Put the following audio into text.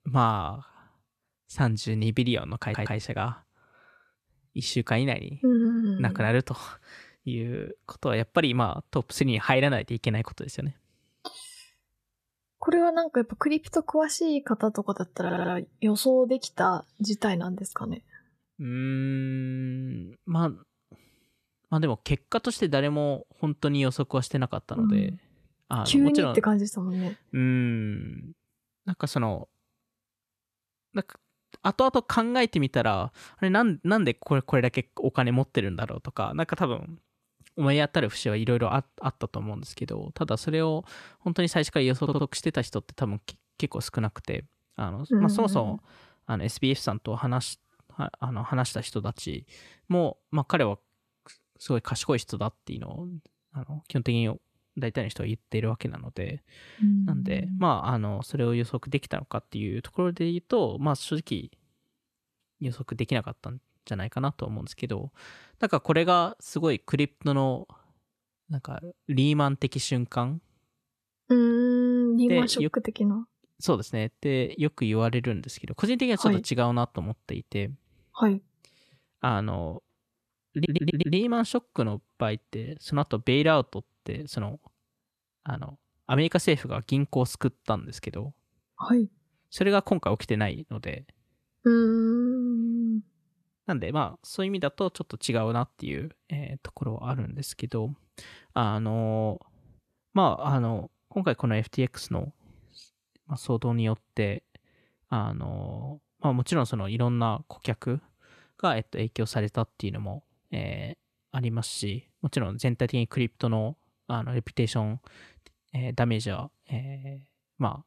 まあ、32ビリオンの会社が、1週間以内になくなるとうんうん、うん、いうことは、やっぱりまあ、トップ3に入らないといけないことですよね。これはなんかやっぱ、クリプト詳しい方とかだったら、予想できた事態なんですかねうーん、まあ、まあ、でも結果として誰も本当に予測はしてなかったので、うん、あの急にって感じでしたもんねもんうーんなんかそのなんか後々考えてみたらあれな,んなんでこれ,これだけお金持ってるんだろうとかなんか多分思い当たる節はいろいろあ,あったと思うんですけどただそれを本当に最初から予測してた人って多分結構少なくてあの、まあ、そもそもあの SBF さんと話し,、うん、はあの話した人たちも、まあ、彼はすごい賢い人だっていうのをあの基本的に大体の人は言っているわけなのでんなんでまああのそれを予測できたのかっていうところで言うとまあ正直予測できなかったんじゃないかなと思うんですけどなんかこれがすごいクリプトのなんかリーマン的瞬間うんでリーマンショック的なそうですねってよく言われるんですけど個人的にはちょっと違うなと思っていてはい、はい、あのリーマンショックの場合って、その後ベイラウトって、その、あの、アメリカ政府が銀行を救ったんですけど、はい。それが今回起きてないので、うん。なんで、まあ、そういう意味だとちょっと違うなっていう、えー、ところはあるんですけど、あの、まあ、あの、今回この FTX の騒動によって、あの、まあ、もちろんそのいろんな顧客がえっと影響されたっていうのも、えー、ありますし、もちろん全体的にクリプトの、あの、レピュテーション、えー、ダメージは、えー、まあ